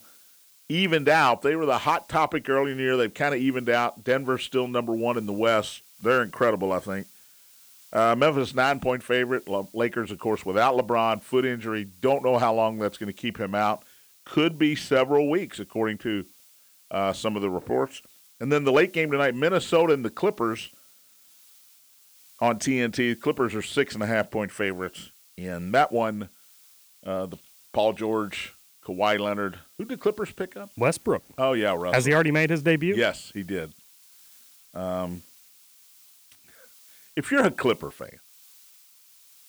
Evened out. They were the hot topic early in the year. They've kind of evened out. Denver's still number one in the West. They're incredible. I think. Uh, Memphis nine-point favorite. Lakers, of course, without LeBron foot injury. Don't know how long that's going to keep him out. Could be several weeks, according to uh, some of the reports. And then the late game tonight: Minnesota and the Clippers on TNT. The Clippers are six and a half point favorites in that one. Uh, the Paul George. Kawhi Leonard. Who did the Clippers pick up? Westbrook. Oh, yeah, Russell. Has he already made his debut? Yes, he did. Um, if you're a Clipper fan,